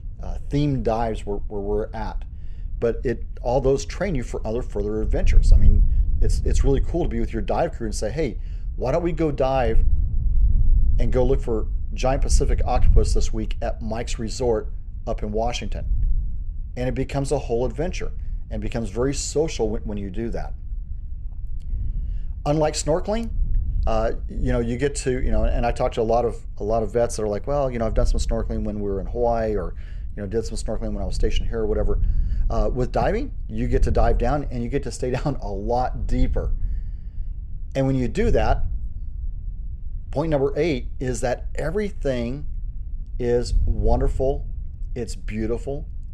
uh, themed dives where, where we're at. But it all those train you for other further adventures. I mean, it's, it's really cool to be with your dive crew and say, "Hey, why don't we go dive and go look for giant Pacific octopus this week at Mike's Resort up in Washington?" And it becomes a whole adventure and becomes very social when, when you do that. Unlike snorkeling, uh, you know, you get to you know, and I talk to a lot of a lot of vets that are like, "Well, you know, I've done some snorkeling when we were in Hawaii, or you know, did some snorkeling when I was stationed here, or whatever." Uh, with diving, you get to dive down and you get to stay down a lot deeper. And when you do that, point number eight is that everything is wonderful, it's beautiful,